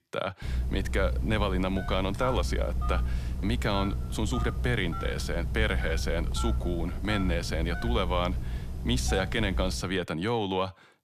mitkä ne mukaan on tällaisia, että mikä on sun suhde perinteeseen, perheeseen, sukuun, menneeseen ja tulevaan, missä ja kenen kanssa vietän joulua,